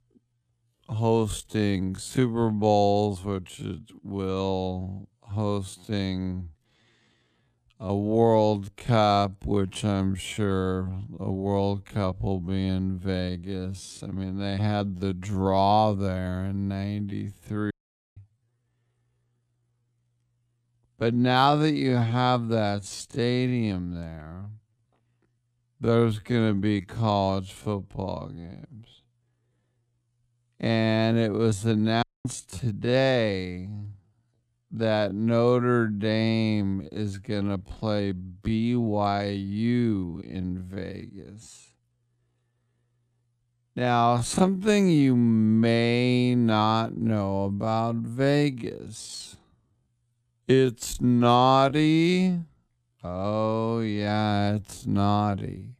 hosting Super Bowls, which it will hosting a World Cup, which I'm sure the World Cup will be in Vegas. I mean, they had the draw there in 93. But now that you have that stadium there, there's going to be college football games. And it was announced today that Notre Dame is going to play BYU in Vegas. Now, something you may not know about Vegas, it's naughty. Oh, yeah, it's naughty.